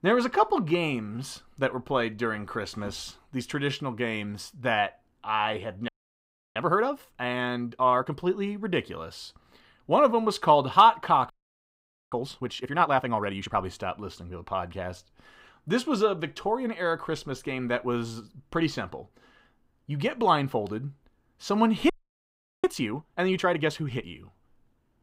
there was a couple games that were played during christmas these traditional games that I had never heard of and are completely ridiculous. One of them was called hot cockles, which if you're not laughing already, you should probably stop listening to the podcast. This was a Victorian era Christmas game that was pretty simple. You get blindfolded, someone hits you, and then you try to guess who hit you.